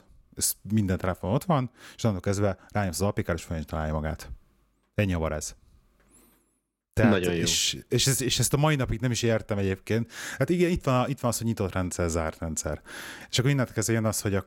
minden telefon ott van, és annak kezdve rányom az alpikára, és folyamatosan találja magát. Ennyi a ez. Tehát, Nagyon jó. És, és, és, ezt a mai napig nem is értem egyébként. Hát igen, itt van, a, itt van az, hogy nyitott rendszer, zárt rendszer. És akkor innen az, hogy